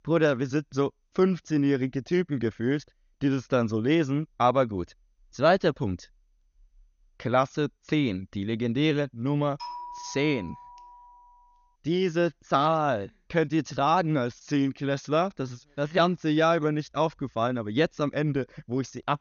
Bruder, wir sind so 15-jährige Typen gefühlt, die das dann so lesen, aber gut. Zweiter Punkt. Klasse 10, die legendäre Nummer 10. Diese Zahl könnt ihr tragen als 10 Klässler. Das ist das ganze Jahr über nicht aufgefallen, aber jetzt am Ende, wo ich sie